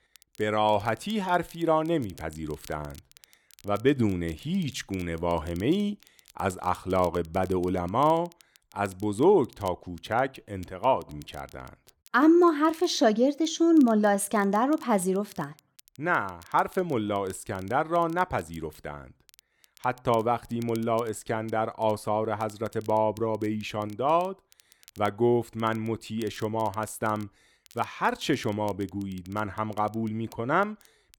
به راحتی حرفی را نمیپذیرفتند و بدون هیچ گونه واهمه ای از اخلاق بد علما از بزرگ تا کوچک انتقاد می کردند. اما حرف شاگردشون ملا اسکندر رو پذیرفتند. نه، حرف ملا اسکندر را نپذیرفتند. حتی وقتی ملا اسکندر آثار حضرت باب را به ایشان داد و گفت من مطیع شما هستم و هر چه شما بگویید من هم قبول می کنم